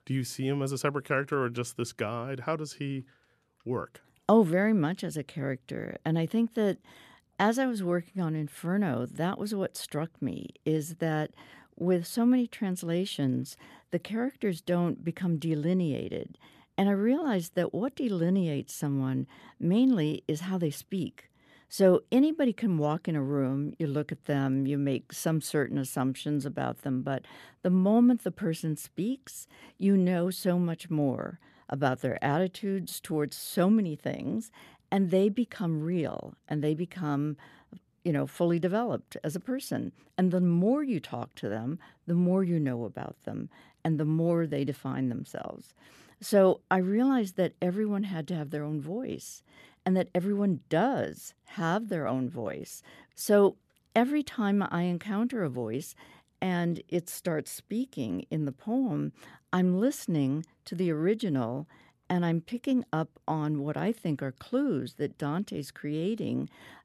Do you see him as a separate character or just this guide? How does he work? Oh, very much as a character. And I think that as I was working on Inferno, that was what struck me is that with so many translations, the characters don't become delineated. And I realized that what delineates someone mainly is how they speak. So anybody can walk in a room, you look at them, you make some certain assumptions about them, but the moment the person speaks, you know so much more about their attitudes towards so many things, and they become real and they become. You know, fully developed as a person. And the more you talk to them, the more you know about them and the more they define themselves. So I realized that everyone had to have their own voice and that everyone does have their own voice. So every time I encounter a voice and it starts speaking in the poem, I'm listening to the original and I'm picking up on what I think are clues that Dante's creating.